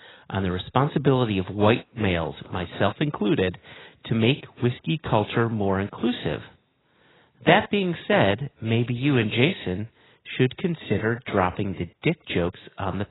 on the responsibility of white males, myself included, to make whiskey culture more inclusive. That being said, maybe you and Jason should consider dropping the dick jokes on the